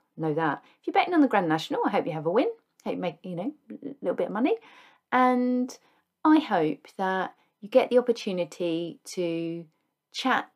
know that if you're betting on the grand national i hope you have a win hey you make you know a little bit of money and i hope that you get the opportunity to chat,